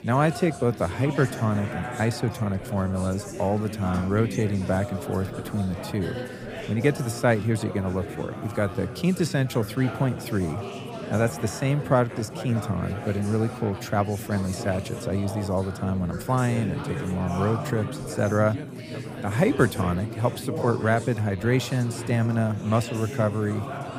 Now I take both the hypertonic and isotonic formulas all the time, rotating back and forth between the two. When you get to the site, here's what you're going to look for. You've got the quintessential 3.3. Now that's the same product as Quinton, but in really cool travel-friendly sachets. I use these all the time when I'm flying and taking long road trips, etc. The hypertonic helps support rapid hydration, stamina, muscle recovery,